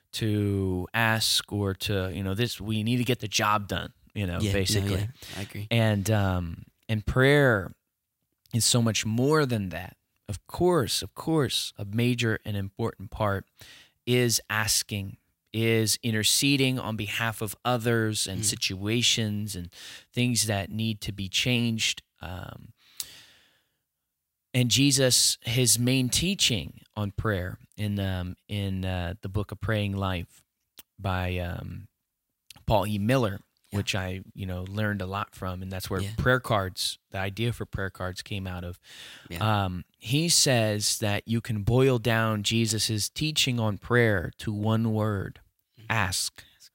to ask or to, you know, this, we need to get the job done, you know, yeah. basically. No, yeah. I agree. And, um, and prayer is so much more than that. Of course, of course, a major and important part is asking, is interceding on behalf of others and mm-hmm. situations and things that need to be changed. Um, and Jesus, his main teaching on prayer in um, in uh, the book of Praying Life by um, Paul E. Miller. Yeah. which I you know learned a lot from and that's where yeah. prayer cards the idea for prayer cards came out of yeah. um, he says that you can boil down Jesus' teaching on prayer to one word mm-hmm. ask, ask. Yeah.